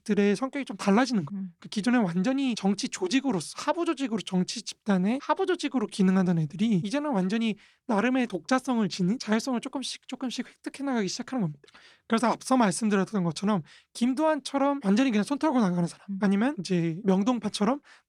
성격이 좀 달라지는 거예요. 그러니까 기존에 완전히 정치 조직으로서 하부 조직으로 정치 집단에 하부 조직으로 기능하던 애들이 이제는 완전히 나름의 독자성을, 지닌 자율성을 조금씩 조금씩 획득해 나가기 시작하는 겁니다. 그래서 앞서 말씀드렸던 것처럼 김도환처럼 완전히 그냥 손털고 나가는 사람, 아니면 이제 명동파처럼